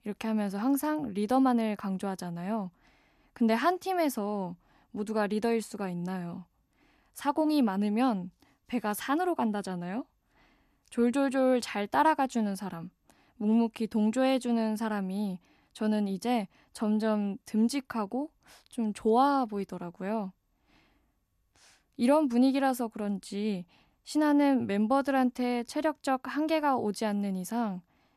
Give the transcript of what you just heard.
이렇게 하면서 항상 리더만을 강조하잖아요. 근데 한 팀에서 모두가 리더일 수가 있나요? 사공이 많으면 배가 산으로 간다잖아요? 졸졸졸 잘 따라가주는 사람, 묵묵히 동조해주는 사람이 저는 이제 점점 듬직하고 좀 좋아 보이더라고요. 이런 분위기라서 그런지 신화는 멤버들한테 체력적 한계가 오지 않는 이상